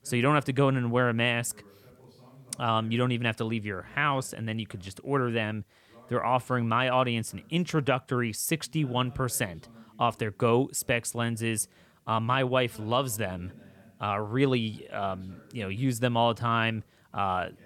So you don't have to go in and wear a mask. Um, you don't even have to leave your house, and then you could just order them. They're offering my audience an introductory sixty-one percent off their Go Specs lenses. Uh, my wife loves them. Uh, really, um, you know, use them all the time. Uh,